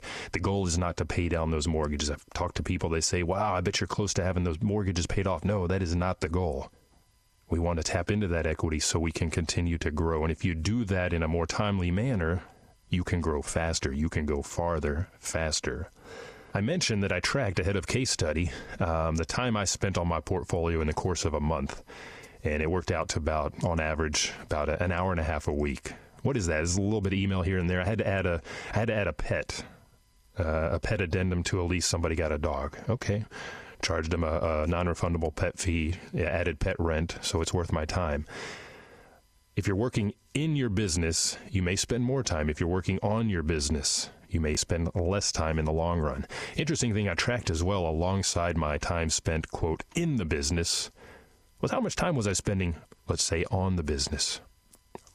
The goal is not to pay down those mortgages. I've talked to people, they say, wow, I bet you're close to having those mortgages paid off. No, that is not the goal. We want to tap into that equity so we can continue to grow. And if you do that in a more timely manner, you can grow faster. You can go farther faster. I mentioned that I tracked ahead of case study um, the time I spent on my portfolio in the course of a month, and it worked out to about, on average, about a, an hour and a half a week. What is that? It's a little bit of email here and there. I had to add a, I had to add a pet, uh, a pet addendum to a lease. Somebody got a dog. Okay. Charged them a, a non refundable pet fee, added pet rent, so it's worth my time. If you're working in your business, you may spend more time. If you're working on your business, you may spend less time in the long run. Interesting thing I tracked as well alongside my time spent, quote, in the business, was how much time was I spending, let's say, on the business?